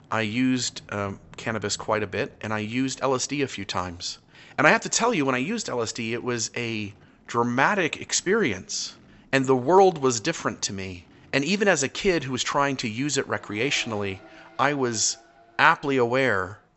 I used um, cannabis quite a bit and I used LSD a few times. And I have to tell you, when I used LSD, it was a dramatic experience, and the world was different to me. And even as a kid who was trying to use it recreationally, I was aptly aware